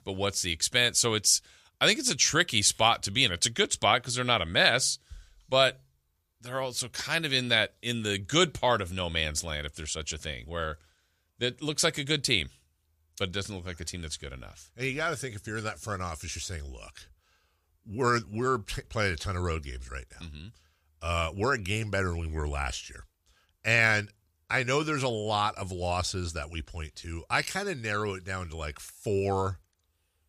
but what's the expense so it's i think it's a tricky spot to be in it's a good spot because they're not a mess but they're also kind of in that in the good part of no man's land if there's such a thing where that looks like a good team but it doesn't look like a team that's good enough and you gotta think if you're in that front office you're saying look we're, we're t- playing a ton of road games right now mm-hmm. uh, we're a game better than we were last year and i know there's a lot of losses that we point to i kind of narrow it down to like four